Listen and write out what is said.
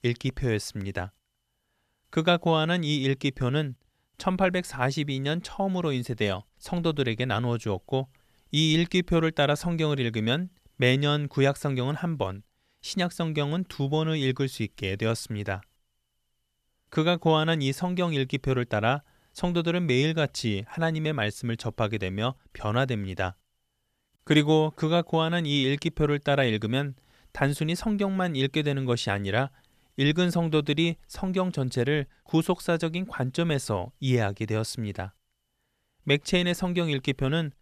읽기 표였습니다. 그가 고안한 이 읽기 표는 1842년 처음으로 인쇄되어 성도들에게 나누어 주었고 이 읽기 표를 따라 성경을 읽으면 매년 구약성경은 한번 신약 성경은 두 번을 읽을 수 있게 되었습니다. 그가 고안한 이 성경 읽기표를 따라 성도들은 매일같이 하나님의 말씀을 접하게 되며 변화됩니다. 그리고 그가 고안한 이 읽기표를 따라 읽으면 단순히 성경만 읽게 되는 것이 아니라 읽은 성도들이 성경 전체를 구속사적인 관점에서 이해하게 되었습니다. 맥체인의 성경 읽기표는